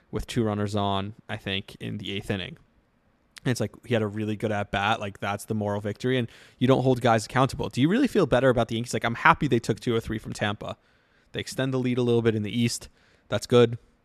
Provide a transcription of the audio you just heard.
with two runners on, I think, in the eighth inning. And it's like, he had a really good at-bat. Like, that's the moral victory. And you don't hold guys accountable. Do you really feel better about the Yankees? Like, I'm happy they took two or three from Tampa. They extend the lead a little bit in the East. That's good.